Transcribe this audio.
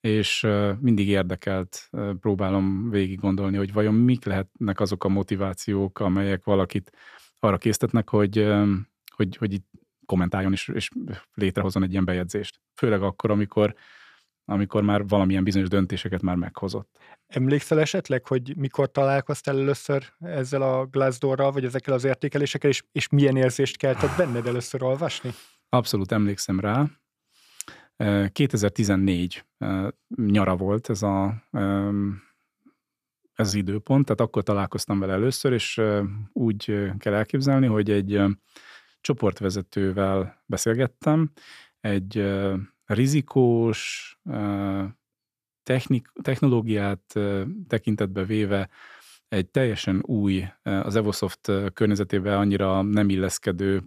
és mindig érdekelt próbálom végig gondolni, hogy vajon mik lehetnek azok a motivációk, amelyek valakit arra késztetnek, hogy, hogy, hogy itt kommentáljon, és, és létrehozzon egy ilyen bejegyzést. Főleg akkor, amikor amikor már valamilyen bizonyos döntéseket már meghozott. Emlékszel esetleg, hogy mikor találkoztál először ezzel a Glassdoor-ral, vagy ezekkel az értékelésekkel, és, és milyen érzést keltett benned először olvasni? Abszolút emlékszem rá. 2014 nyara volt ez, a, ez az időpont, tehát akkor találkoztam vele először, és úgy kell elképzelni, hogy egy csoportvezetővel beszélgettem, egy rizikós technik- technológiát tekintetbe véve, egy teljesen új, az Evosoft környezetével annyira nem illeszkedő